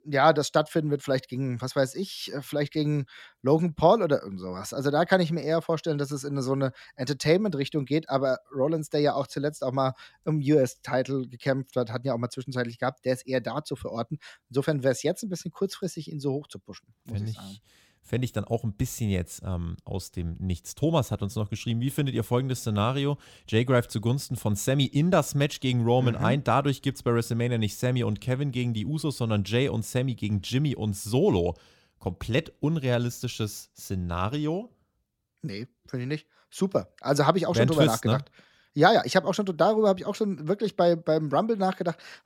Ja, das stattfinden wird vielleicht gegen, was weiß ich, vielleicht gegen Logan Paul oder irgend sowas. Also da kann ich mir eher vorstellen, dass es in so eine Entertainment-Richtung geht, aber Rollins, der ja auch zuletzt auch mal im US-Title gekämpft hat, hat ja auch mal zwischenzeitlich gehabt, der ist eher da zu verorten. Insofern wäre es jetzt ein bisschen kurzfristig, ihn so hoch zu pushen, muss Wenn ich, sagen. ich Fände ich dann auch ein bisschen jetzt ähm, aus dem Nichts. Thomas hat uns noch geschrieben: Wie findet ihr folgendes Szenario? Jay greift zugunsten von Sammy in das Match gegen Roman mhm. ein. Dadurch gibt es bei WrestleMania nicht Sammy und Kevin gegen die Usos, sondern Jay und Sammy gegen Jimmy und Solo. Komplett unrealistisches Szenario. Nee, finde ich nicht. Super. Also habe ich auch ben schon drüber nachgedacht. Ne? Ja ja, ich habe auch schon darüber habe ich auch schon wirklich bei beim Rumble nachgedacht,